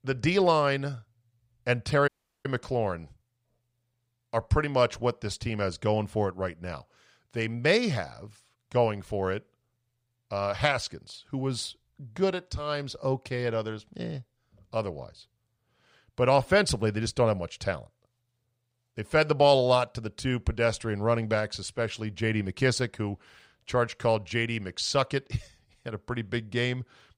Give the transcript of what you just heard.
The D line and Terry McLaurin are pretty much what this team has going for it right now. They may have going for it uh, Haskins, who was good at times, okay at others, eh, otherwise. But offensively, they just don't have much talent. They fed the ball a lot to the two pedestrian running backs, especially J.D. McKissick, who charged called J.D. McSuckett. he had a pretty big game.